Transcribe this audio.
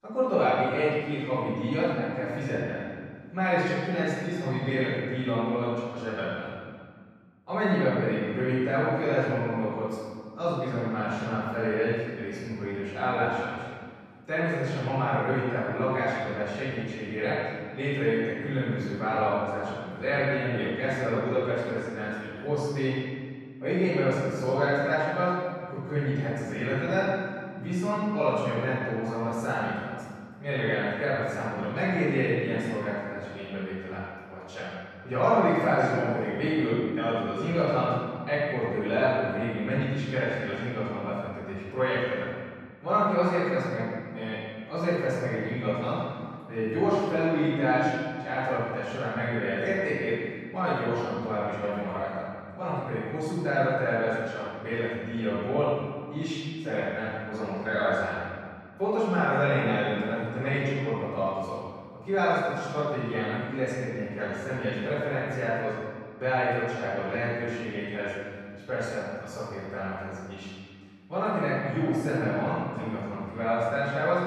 akkor további 1-2 havi díjat meg kell fizetned. Már is csak 9-10 havi bérleti díj csak a zsebedben. Amennyiben pedig rövid távú kiadásban gondolkodsz, az bizony már simán felér egy részmunkaidős állással is. Természetesen ma már a rövid lakáskiadás segítségére létrejöttek különböző vállalkozások, mint az Airbnb, a Keszel, a Budapest Residence vagy a Hosti. Ha igénybe veszed a szolgáltatásokat, akkor könnyíthetsz az életeden, viszont alacsonyabb nettó hozamra számíthatsz. Mérlegelned kell, hogy számodra megéri egy ilyen szolgáltatás igénybevétele, vagy sem. Ugye a harmadik fázisban pedig végül eladod az ingatlant, ekkor dől el, hogy végül mennyit is kerestél az ingatlan befektetés projekteden. Van, aki azért vesz meg, azért vesz meg egy ingatlant, hogy egy gyors felújítás és átalakítás során megnövelje az értékét, majd gyorsan tovább is adjon rajta. Van, aki pedig hosszú távra tervez, és a bérleti díjakból is szeretne hozamot realizálni. Fontos már az elején eldöntened, hogy te melyik csoportba tartozol. A kiválasztott stratégiának illeszkednie kell a személyes preferenciához, beállítottságod, lehetőségeidhez, és persze a szakértelmethez is. Van, akinek jó szeme van az ingatlan kiválasztásához,